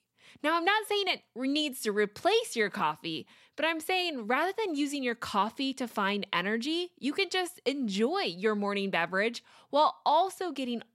Now, I'm not saying it needs to replace your coffee, but I'm saying rather than using your coffee to find energy, you can just enjoy your morning beverage while also getting